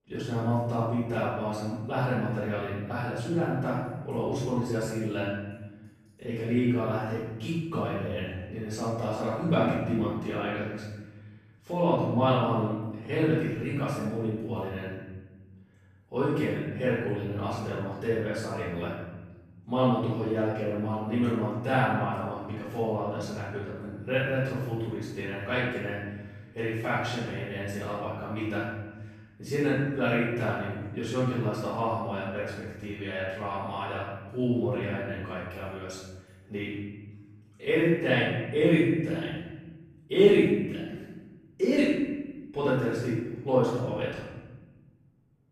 jos nämä malttaa pitää vaan sen lähdemateriaalin lähellä sydäntä, olla uskollisia sille, eikä liikaa lähteä kikkaileen, niin ne saattaa saada hyvääkin timanttia mm. aikaiseksi. Falloutin maailmahan on helvetin rikas ja monipuolinen. Oikein herkullinen asetelma TV-sarjalle. Maailman tuhon jälkeinen maailma, nimenomaan tämä maailma, mikä Falloutessa näkyy, tämmöinen retrofuturistinen, kaikki ne eri factioneineen, siellä on vaikka mitä, niin sinne kyllä riittää, niin kuin, jos jonkinlaista hahmoa ja perspektiiviä ja draamaa ja huumoria ennen kaikkea myös, niin erittäin, erittäin, erittäin, eri potentiaalisesti loistava veto.